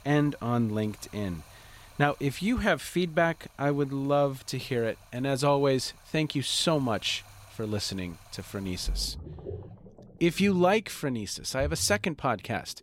and on LinkedIn. Now, if you have feedback, I would love to hear it. And as always, thank you so much for listening to Phrenesis. If you like Phrenesis, I have a second podcast.